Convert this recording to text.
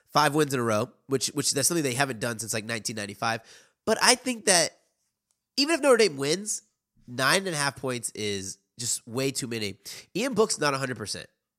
five wins in a row, which which that's something they haven't done since like 1995. But I think that even if Notre Dame wins, nine and a half points is just way too many. Ian Book's not hundred percent.